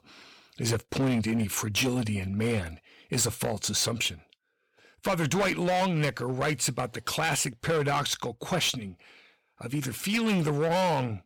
as if pointing to any fragility in man is a false assumption. Father Dwight Longnecker writes about the classic paradoxical questioning of either feeling the wrong